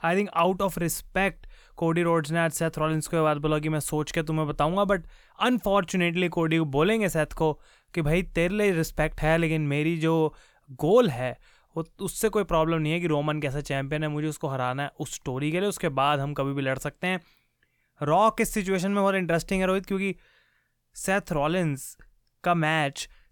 I think out of respect Cody Rhodes ने आज Seth Rollins को बात बोला कि मैं सोच के तुम्हें बताऊँगा बट अनफॉर्चुनेटली कोडी बोलेंगे सैथ को कि भाई तेरे लिए रिस्पेक्ट है लेकिन मेरी जो गोल है वो उससे कोई प्रॉब्लम नहीं है कि रोमन कैसा चैंपियन है मुझे उसको हराना है उस स्टोरी के लिए उसके बाद हम कभी भी लड़ सकते हैं रॉक इस सिचुएशन में और इंटरेस्टिंग है रोहित क्योंकि सेथ रॉलिन्स का मैच